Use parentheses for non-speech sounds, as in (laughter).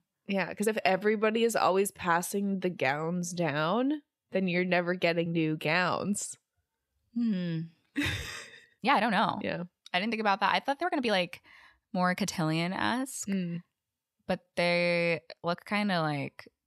Yeah, because if everybody is always passing the gowns down, then you're never getting new gowns. Hmm. (laughs) yeah, I don't know. Yeah, I didn't think about that. I thought they were going to be like more cotillion-esque, mm. but they look kind of like